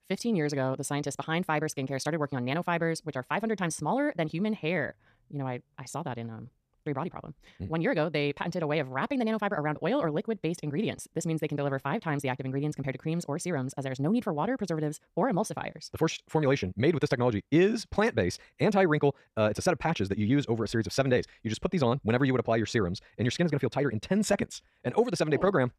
Fifteen years ago, the scientists behind fiber skincare started working on nanofibers, which are five hundred times smaller than human hair. You know, I I saw that in. Um, three body problem mm. one year ago they patented a way of wrapping the nanofiber around oil or liquid based ingredients this means they can deliver five times the active ingredients compared to creams or serums as there is no need for water preservatives or emulsifiers. the first formulation made with this technology is plant-based anti-wrinkle. Uh, it's a set of patches that you use over a series of seven days you just put these on whenever you would apply your serums and your skin is going to feel tighter in 10 seconds and over the seven day program